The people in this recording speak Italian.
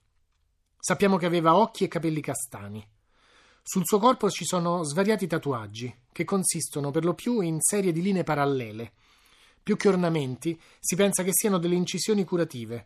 Sappiamo che aveva occhi e capelli castani. Sul suo corpo ci sono svariati tatuaggi, che consistono per lo più in serie di linee parallele. Più che ornamenti, si pensa che siano delle incisioni curative,